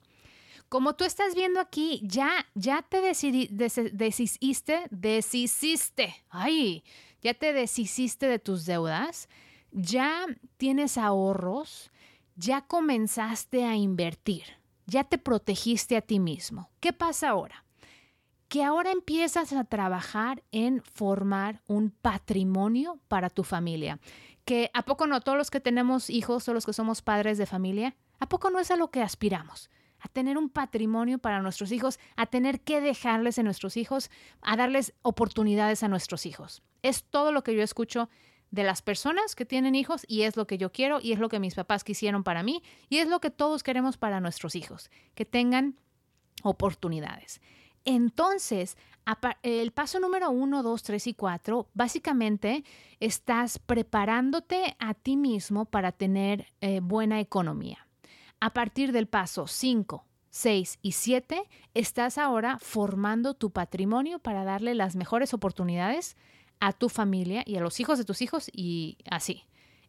Como tú estás viendo aquí, ya, ya te decidiste, desi, ay, ya te deshiciste de tus deudas, ya tienes ahorros. Ya comenzaste a invertir, ya te protegiste a ti mismo. ¿Qué pasa ahora? Que ahora empiezas a trabajar en formar un patrimonio para tu familia. Que a poco no todos los que tenemos hijos o los que somos padres de familia, a poco no es a lo que aspiramos. A tener un patrimonio para nuestros hijos, a tener que dejarles a nuestros hijos, a darles oportunidades a nuestros hijos. Es todo lo que yo escucho de las personas que tienen hijos y es lo que yo quiero y es lo que mis papás quisieron para mí y es lo que todos queremos para nuestros hijos, que tengan oportunidades. Entonces, el paso número uno, dos, tres y cuatro, básicamente, estás preparándote a ti mismo para tener eh, buena economía. A partir del paso cinco, seis y siete, estás ahora formando tu patrimonio para darle las mejores oportunidades a tu familia y a los hijos de tus hijos y así.